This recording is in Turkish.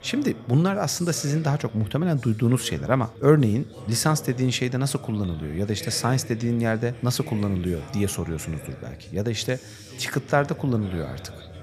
Şimdi bunlar aslında sizin daha çok muhtemelen duyduğunuz şeyler ama örneğin lisans dediğin şeyde nasıl kullanılıyor ya da işte science dediğin yerde nasıl kullanılıyor diye soruyorsunuzdur belki. Ya da işte ticket'larda kullanılıyor artık.